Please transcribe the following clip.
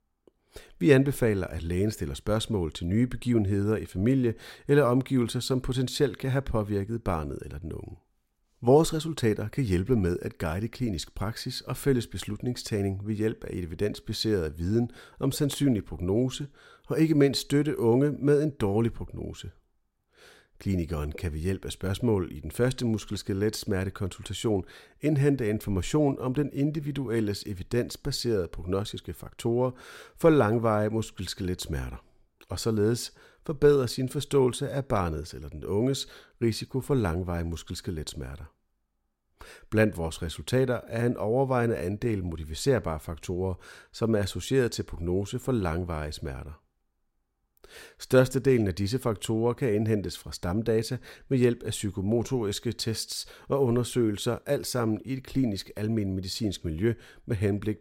Vi anbefaler at lægen stiller spørgsmål til nye begivenheder i familie eller omgivelser, som potentielt kan have påvirket barnet eller den unge. Vores resultater kan hjælpe med at guide klinisk praksis og fælles beslutningstagning ved hjælp af evidensbaseret viden om sandsynlig prognose og ikke mindst støtte unge med en dårlig prognose. Klinikeren kan ved hjælp af spørgsmål i den første muskelskelet konsultation indhente information om den individuelles evidensbaserede prognostiske faktorer for langveje muskelskelet smerter, og således forbedre sin forståelse af barnets eller den unges risiko for langveje muskelskelet smerter. Blandt vores resultater er en overvejende andel modificerbare faktorer, som er associeret til prognose for langvarige smerter. Størstedelen af disse faktorer kan indhentes fra stamdata med hjælp af psykomotoriske tests og undersøgelser, alt sammen i et klinisk almindeligt medicinsk miljø med henblik